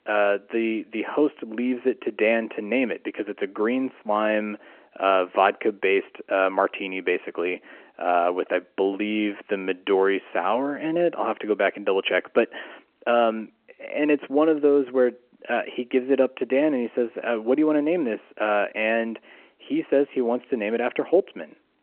uh, the the host leaves it to Dan to name it because it's a green slime uh, vodka based uh, martini basically. Uh, with i believe the midori sour in it i'll have to go back and double check but um, and it's one of those where uh, he gives it up to dan and he says uh, what do you want to name this uh, and he says he wants to name it after holtzman